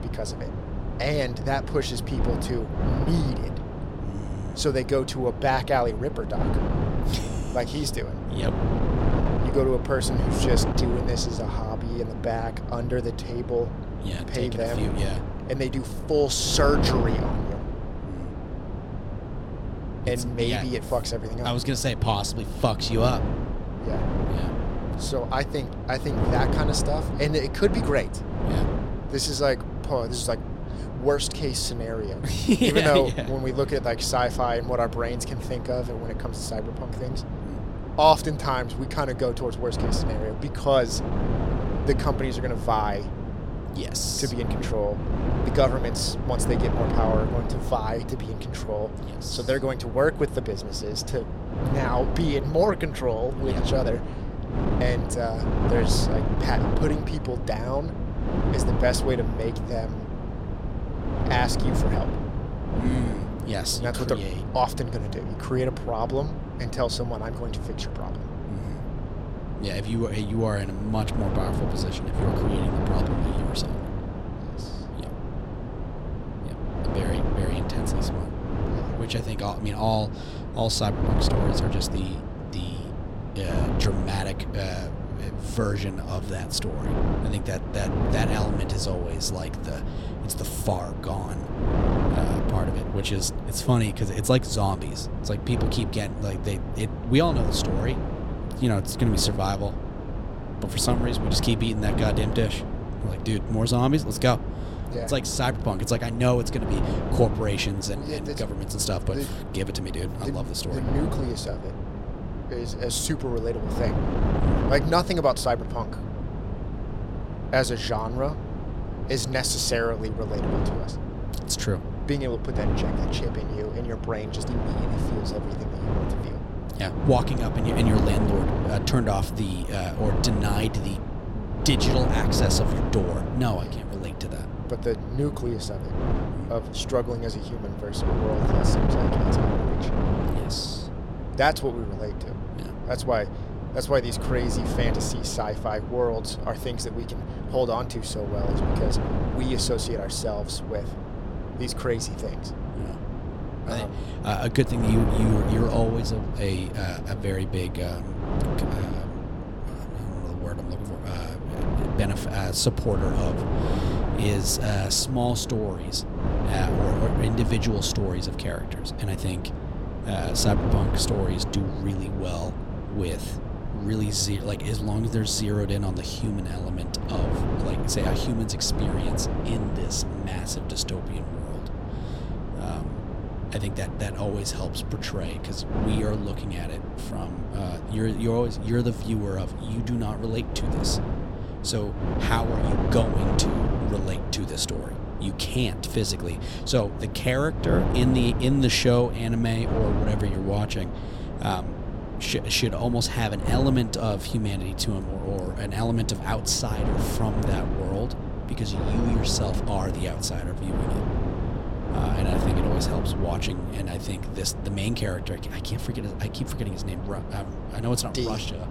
because of it and that pushes people to need it mm. so they go to a back alley ripper doc like he's doing yep you go to a person who's just doing this as a hobby in the back under the table yeah pay them a few, yeah and they do full surgery on you mm-hmm And maybe it fucks everything up. I was gonna say it possibly fucks you up. Yeah. Yeah. So I think I think that kind of stuff, and it could be great. Yeah. This is like this is like worst case scenario. Even though when we look at like sci-fi and what our brains can think of and when it comes to cyberpunk things, Mm. oftentimes we kind of go towards worst case scenario because the companies are gonna vie yes to be in control. The governments, once they get more power, are going to vie to be in control. Yes. So they're going to work with the businesses to now be in more control with yeah. each other. And uh, there's like putting people down is the best way to make them ask you for help. Mm. Yes. And That's what they're often going to do. You create a problem and tell someone, "I'm going to fix your problem." Mm-hmm. Yeah. If you you are in a much more powerful position, if you're creating the problem that you are solving. Yes. Yeah very very intensely smart. Yeah. Which I think all I mean all all cyberpunk stories are just the the uh, dramatic uh version of that story. I think that that that element is always like the it's the far gone uh part of it, which is it's funny cuz it's like zombies. It's like people keep getting like they it we all know the story. You know, it's going to be survival. But for some reason we just keep eating that goddamn dish. Like, dude, more zombies? Let's go. Yeah. It's like cyberpunk. It's like, I know it's going to be corporations and, well, yeah, and governments and stuff, but the, give it to me, dude. I the, love the story. The nucleus of it is a super relatable thing. Mm. Like, nothing about cyberpunk as a genre is necessarily relatable to us. It's true. Being able to put that jack, that chip in you, and your brain just immediately feels everything that you want it to feel. Yeah. Walking up, and, you, and your landlord uh, turned off the uh, or denied the digital access of your door no yeah. i can't relate to that but the nucleus of it hmm. of struggling as a human versus a world that seems like it's out of reach yes that's what we relate to yeah that's why that's why these crazy fantasy sci-fi worlds are things that we can hold on to so well is because we associate ourselves with these crazy things yeah um, I, uh, a good thing that you, you you're always a, a a very big um um i don't know the word i'm looking for uh, benef- uh supporter of is uh small stories uh or, or individual stories of characters and i think uh cyberpunk stories do really well with really ze- like as long as they're zeroed in on the human element of like say a human's experience in this massive dystopian world um I think that that always helps portray cuz we are looking at it from uh, you're you're always you're the viewer of you do not relate to this. So how are you going to relate to the story? You can't physically. So the character in the in the show anime or whatever you're watching um sh- should almost have an element of humanity to him or, or an element of outsider from that world because you yourself are the outsider viewing it. Uh, and I think it always helps watching. And I think this the main character. I can't forget his. I keep forgetting his name. Ru- I, I know it's not D. Russia.